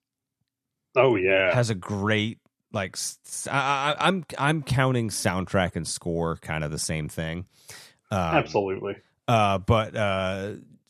oh yeah has a great like I, I, i'm I'm counting soundtrack and score kind of the same thing uh, absolutely uh, but